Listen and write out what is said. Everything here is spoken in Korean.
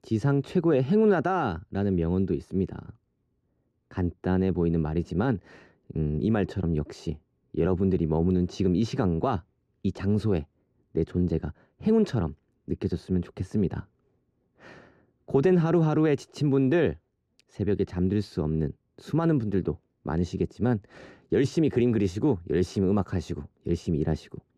지상 최고의 행운하다라는 명언도 있습니다. 간단해 보이는 말이지만 음, 이 말처럼 역시 여러분들이 머무는 지금 이 시간과 이 장소에 내 존재가 행운처럼 느껴졌으면 좋겠습니다. 고된 하루하루에 지친 분들 새벽에 잠들 수 없는 수많은 분들도 많으시겠지만 열심히 그림 그리시고 열심히 음악 하시고 열심히 일하시고